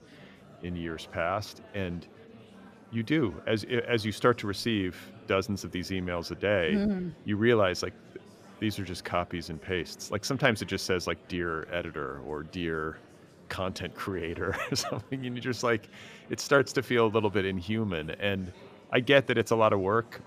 in years past and you do as, as you start to receive dozens of these emails a day mm-hmm. you realize like these are just copies and pastes like sometimes it just says like dear editor or dear content creator or something and you just like it starts to feel a little bit inhuman and i get that it's a lot of work